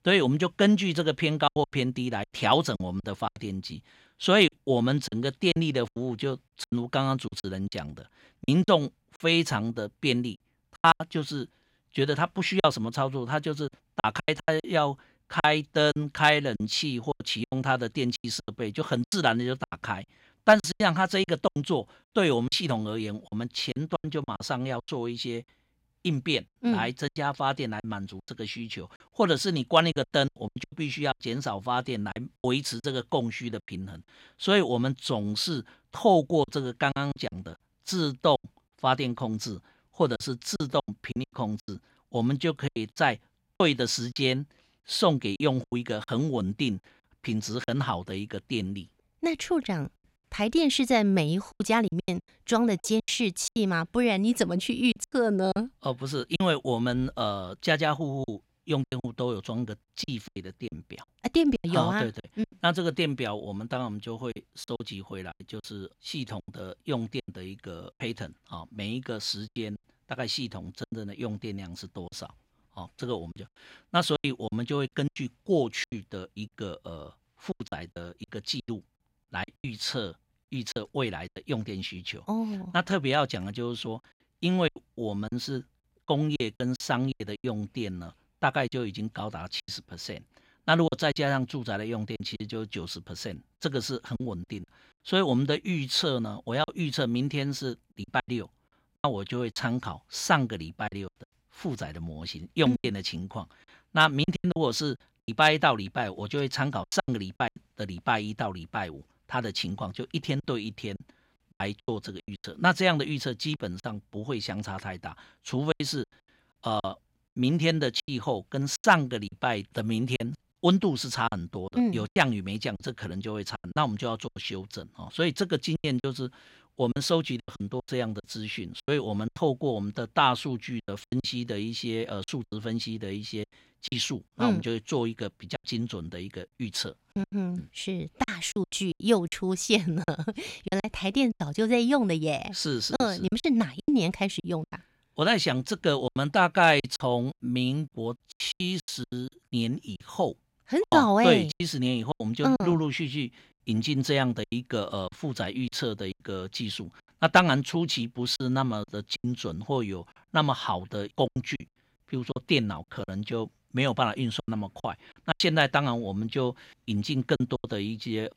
所以我们就根据这个偏高或偏低来调整我们的发电机。所以，我们整个电力的服务就，成如刚刚主持人讲的，民众非常的便利，他就是觉得他不需要什么操作，他就是打开他要开灯、开冷气或启用他的电器设备，就很自然的就打开。但实际上，它这一个动作对我们系统而言，我们前端就马上要做一些应变，来增加发电来满足这个需求、嗯，或者是你关一个灯，我们就必须要减少发电来维持这个供需的平衡。所以，我们总是透过这个刚刚讲的自动发电控制，或者是自动频率控制，我们就可以在对的时间送给用户一个很稳定、品质很好的一个电力。那处长。排电是在每一户家里面装的监视器吗？不然你怎么去预测呢？哦，不是，因为我们呃，家家户户用电户都有装个计费的电表啊，电表有啊，哦、对对，嗯，那这个电表我们当然我们就会收集回来，就是系统的用电的一个 p a t e n t、哦、啊，每一个时间大概系统真正的用电量是多少哦，这个我们就那，所以我们就会根据过去的一个呃负载的一个记录。来预测预测未来的用电需求哦。Oh. 那特别要讲的就是说，因为我们是工业跟商业的用电呢，大概就已经高达七十 percent。那如果再加上住宅的用电，其实就九十 percent。这个是很稳定的。所以我们的预测呢，我要预测明天是礼拜六，那我就会参考上个礼拜六的负载的模型用电的情况、嗯。那明天如果是礼拜一到礼拜五，我就会参考上个礼拜的礼拜一到礼拜五。他的情况就一天对一天来做这个预测，那这样的预测基本上不会相差太大，除非是呃明天的气候跟上个礼拜的明天温度是差很多的，有降雨没降，这可能就会差，那我们就要做修正哦。所以这个经验就是。我们收集了很多这样的资讯，所以我们透过我们的大数据的分析的一些呃数值分析的一些技术，那我们就會做一个比较精准的一个预测。嗯哼、嗯，是大数据又出现了，原来台电早就在用的耶。是是,是。嗯、呃，你们是哪一年开始用的、啊？我在想这个，我们大概从民国七十年以后，很早哎、欸哦。对，七十年以后我们就陆陆续续、嗯。引进这样的一个呃负载预测的一个技术，那当然初期不是那么的精准或有那么好的工具，譬如说电脑可能就没有办法运算那么快。那现在当然我们就引进更多的一些